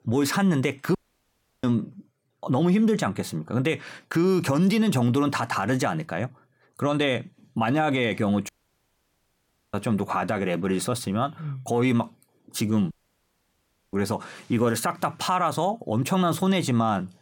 뭘 샀는데 금 금리는 너무 힘들지 않겠습니까? 근데 그 견디는 정도는 다 다르지 않을까요? 그런데 만약에 경우 좀 능력보다 좀더 과다하게 레버리지 썼으면 거의 막 지금 거죠. 그래서 이거를 싹다 팔아서 엄청난 손해지만.